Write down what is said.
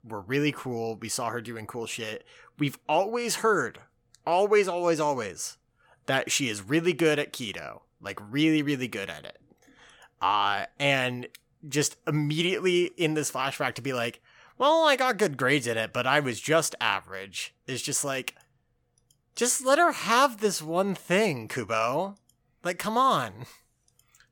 were really cool. We saw her doing cool shit. We've always heard, always, always, always, that she is really good at keto, like really, really good at it. Uh, and just immediately in this flashback to be like, Well, I got good grades in it, but I was just average. It's just like, Just let her have this one thing, Kubo. Like, come on.